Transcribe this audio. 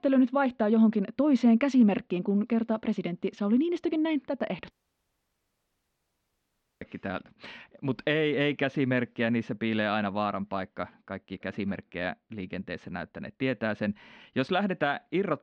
nyt vaihtaa johonkin toiseen käsimerkkiin, kun kerta presidentti Sauli Niinistökin näin tätä ehdottaa? kaikki täältä. Mutta ei, ei käsimerkkiä, niissä piilee aina vaaran paikka. Kaikki käsimerkkejä liikenteessä näyttäneet tietää sen. Jos lähdetään